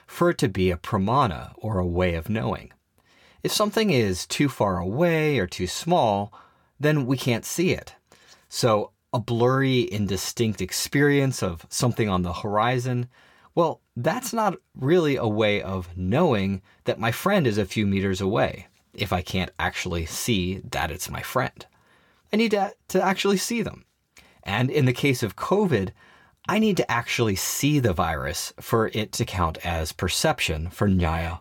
for it to be a pramana or a way of knowing. If something is too far away or too small, then we can't see it. So a blurry, indistinct experience of something on the horizon, well, that's not really a way of knowing that my friend is a few meters away if I can't actually see that it's my friend. I need to actually see them. And in the case of COVID, I need to actually see the virus for it to count as perception for Nyaya